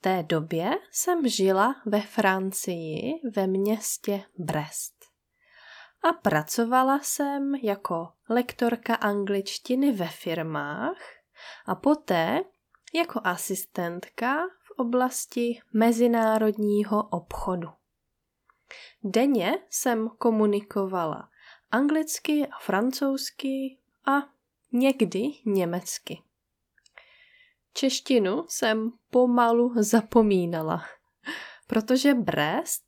té době jsem žila ve Francii ve městě Brest. A pracovala jsem jako lektorka angličtiny ve firmách a poté jako asistentka v oblasti mezinárodního obchodu. Denně jsem komunikovala anglicky a francouzsky a někdy německy. Češtinu jsem pomalu zapomínala. Protože Brest